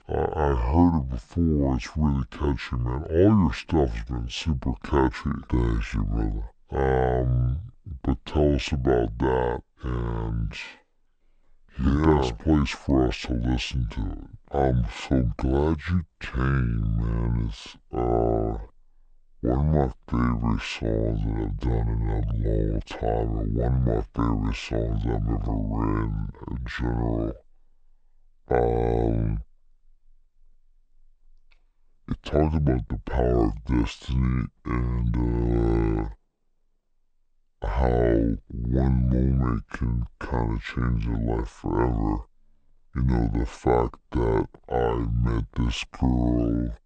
I, I heard it before. It's really catchy, man. All your stuff has been super catchy. Thank you, brother. Um, but tell us about that and the yeah. best place for us to listen to it. I'm so glad you came, man. It's uh, one of my favorite songs that I've done in a long time, or one of my favorite songs I've ever written in general. Um, it talked about the power of destiny and uh, how one moment can kind of change your life forever. You know, the fact that I met this girl